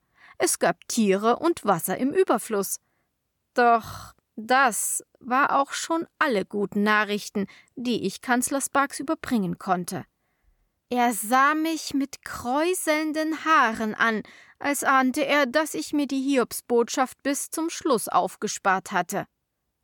Es gab Tiere und Wasser im Überfluss. Doch das war auch schon alle guten Nachrichten, die ich Kanzler Sparks überbringen konnte. Er sah mich mit kräuselnden Haaren an, als ahnte er, dass ich mir die Hiobsbotschaft bis zum Schluss aufgespart hatte.